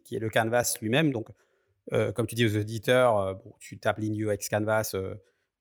qui est le Canvas lui-même. Donc, euh, comme tu dis aux auditeurs, euh, bon, tu tapes Linux Canvas. Euh,